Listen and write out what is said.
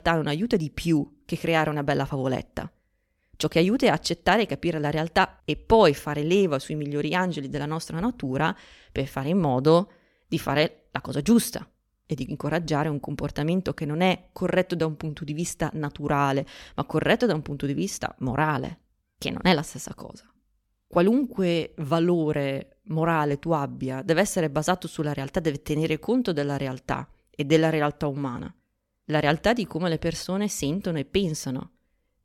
non aiuta di più che creare una bella favoletta. Ciò che aiuta è accettare e capire la realtà e poi fare leva sui migliori angeli della nostra natura per fare in modo di fare la cosa giusta e di incoraggiare un comportamento che non è corretto da un punto di vista naturale, ma corretto da un punto di vista morale, che non è la stessa cosa. Qualunque valore morale tu abbia deve essere basato sulla realtà, deve tenere conto della realtà e della realtà umana, la realtà di come le persone sentono e pensano.